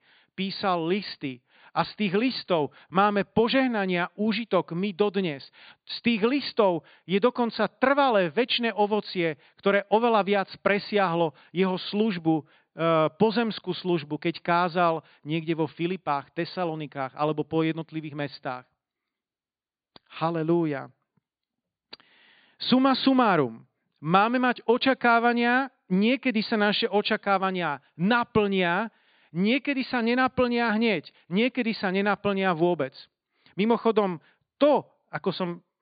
písal listy, a z tých listov máme požehnania úžitok my dodnes. Z tých listov je dokonca trvalé väčšie ovocie, ktoré oveľa viac presiahlo jeho službu, pozemskú službu, keď kázal niekde vo Filipách, Tesalonikách alebo po jednotlivých mestách. Halelúja. Suma sumárum. Máme mať očakávania, niekedy sa naše očakávania naplnia, Niekedy sa nenaplnia hneď, niekedy sa nenaplnia vôbec. Mimochodom, to, ako som